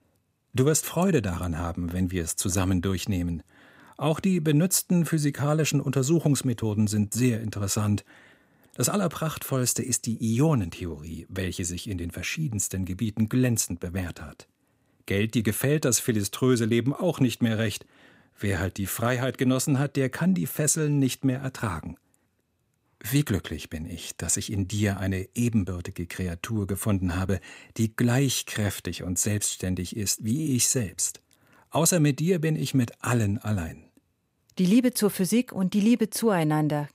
Du wirst Freude daran haben, wenn wir es zusammen durchnehmen. Auch die benützten physikalischen Untersuchungsmethoden sind sehr interessant. Das allerprachtvollste ist die Ionentheorie, welche sich in den verschiedensten Gebieten glänzend bewährt hat. Geld, die gefällt das philiströse Leben auch nicht mehr recht, Wer halt die Freiheit genossen hat, der kann die Fesseln nicht mehr ertragen. Wie glücklich bin ich, dass ich in dir eine ebenbürtige Kreatur gefunden habe, die gleichkräftig und selbstständig ist wie ich selbst. Außer mit dir bin ich mit allen allein. Die Liebe zur Physik und die Liebe zueinander